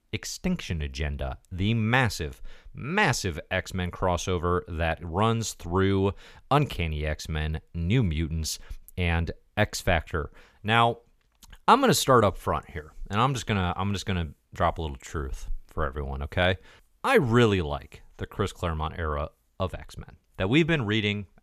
Extinction Agenda, the massive, massive X Men crossover that runs through Uncanny X Men, New Mutants, and X Factor. Now, I'm gonna start up front here, and I'm just gonna I'm just gonna drop a little truth for everyone. Okay, I really like the Chris Claremont era of X Men that we've been reading